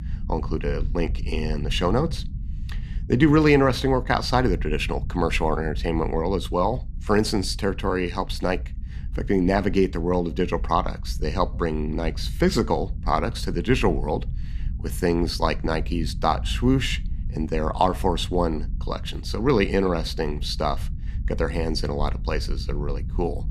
include a link in the show notes. They do really interesting work outside of the traditional commercial or entertainment world as well. For instance, Territory helps Nike effectively navigate the world of digital products. They help bring Nike's physical products to the digital world. With things like Nike's Swoosh and their Air Force One collection. So, really interesting stuff. Got their hands in a lot of places that are really cool.